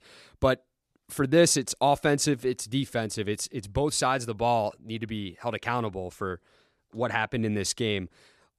But for this, it's offensive, it's defensive, it's it's both sides of the ball need to be held accountable for what happened in this game.